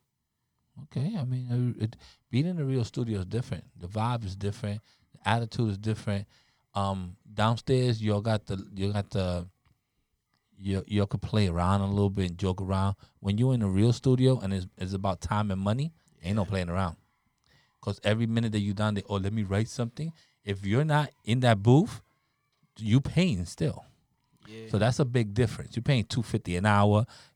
okay i mean it, being in a real studio is different the vibe is different The attitude is different Um, downstairs you got the you got to you all could play around a little bit and joke around when you're in a real studio and it's it's about time and money ain't yeah. no playing around because every minute that you are down there oh let me write something if you're not in that booth you paying still yeah. so that's a big difference you're paying 250 an hour